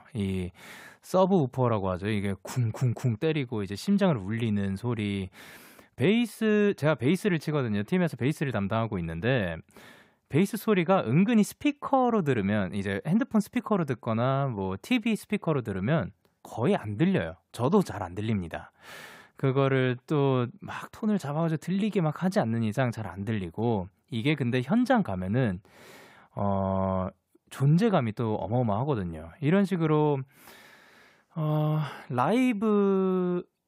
이 서브 우퍼라고 하죠. 이게 쿵쿵쿵 때리고 이제 심장을 울리는 소리. 베이스, 제가 베이스를 치거든요. 팀에서 베이스를 담당하고 있는데, 베이스 소리가 은근히 스피커로 들으면 이제 핸드폰 스피커로 듣거나 뭐 TV 스피커로 들으면 거의 안 들려요. 저도 잘안 들립니다. 그거를 또막 톤을 잡아가지고 들리게 막 하지 않는 이상 잘안 들리고, 이게 근데 현장 가면은, 어, 존재감이 또 어마어마하거든요. 이런 식으로, 어,